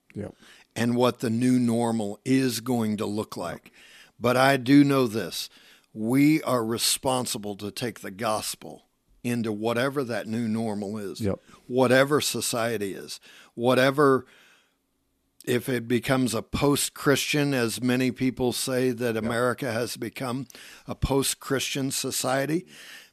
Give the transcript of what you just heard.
And what the new normal is going to look like. But I do know this we are responsible to take the gospel into whatever that new normal is yep. whatever society is whatever if it becomes a post-christian as many people say that america yep. has become a post-christian society